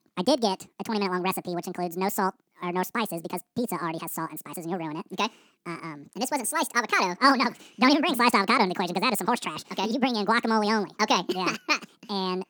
I did get, a 20 minute long recipe, which includes no salt or no spices because pizza already has salt and spices, and you'll ruin it. Okay. Uh, um, and this wasn't sliced avocado. Oh, no. Don't even bring sliced avocado into the equation because that is some horse trash. Okay. You bring in guacamole only. Okay. Yeah. and